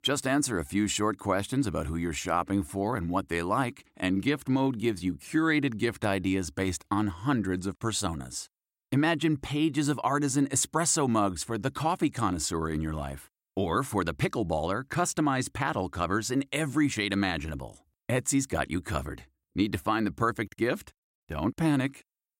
Just answer a few short questions about who you're shopping for and what they like, and Gift Mode gives you curated gift ideas based on hundreds of personas. Imagine pages of artisan espresso mugs for the coffee connoisseur in your life, or for the pickleballer, customized paddle covers in every shade imaginable. Etsy's got you covered. Need to find the perfect gift? Don't panic.